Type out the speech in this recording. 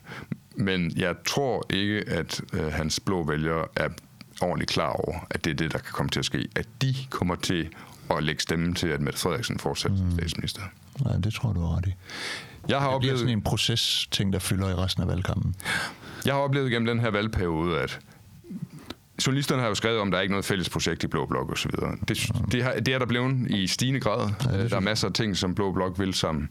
men jeg tror ikke, at øh, hans blå vælgere er ordentligt klar over, at det er det der kan komme til at ske, at de kommer til at lægge stemmen til, at Mette Frederiksen fortsætter mm. som statsminister. Nej, ja, Det tror du er ret. I. Jeg det har oplevet sådan en proces ting der fylder i resten af valgkampen. Jeg har oplevet gennem den her valgperiode at Journalisterne har jo skrevet, om der er ikke er noget fælles projekt i Blå Blok osv. Det, det er der blevet i stigende grad. Ja, det der er masser af ting, som Blå Blok vil sammen.